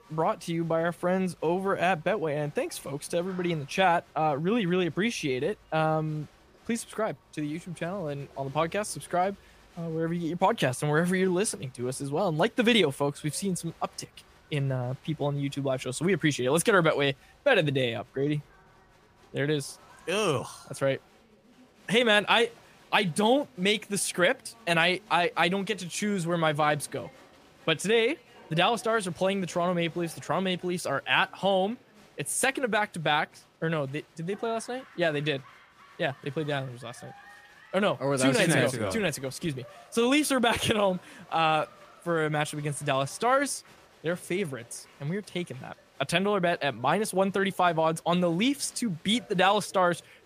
brought to you by our friends over at Betway. And thanks, folks, to everybody in the chat. Uh, really, really appreciate it. Um, please subscribe to the YouTube channel and on the podcast, subscribe uh, wherever you get your podcast and wherever you're listening to us as well. And like the video, folks, we've seen some uptick. In uh, people on the YouTube live show, so we appreciate it. Let's get our bet way better the day up, Grady. There it is. Oh, that's right. Hey man, I I don't make the script, and I, I I don't get to choose where my vibes go. But today, the Dallas Stars are playing the Toronto Maple Leafs. The Toronto Maple Leafs are at home. It's second of back to back. Or no, they, did they play last night? Yeah, they did. Yeah, they played the Islanders last night. Oh no, or was two nights, was nights nice ago, ago. Two nights ago. Excuse me. So the Leafs are back at home uh, for a matchup against the Dallas Stars. They're favorites, and we're taking that. A ten dollar bet at minus one thirty five odds on the Leafs to beat the Dallas Stars